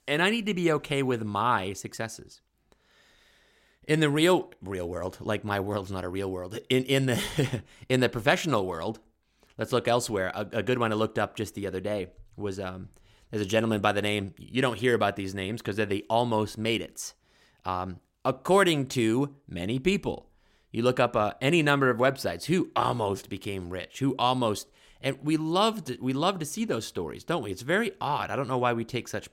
and i need to be okay with my successes in the real real world, like my world's not a real world. In in the in the professional world, let's look elsewhere. A, a good one I looked up just the other day was um, there's a gentleman by the name. You don't hear about these names because they the almost made it. Um, according to many people, you look up uh, any number of websites who almost became rich, who almost and we love, to, we love to see those stories don't we it's very odd i don't know why we take such